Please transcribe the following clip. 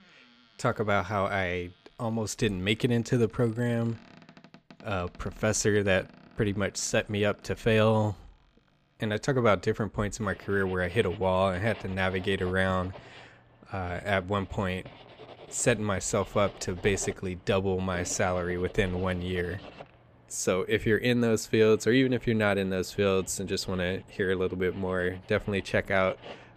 talk about how I almost didn't make it into the program, a professor that pretty much set me up to fail. And I talk about different points in my career where I hit a wall and had to navigate around. Uh, at one point, setting myself up to basically double my salary within one year so if you're in those fields or even if you're not in those fields and just want to hear a little bit more definitely check out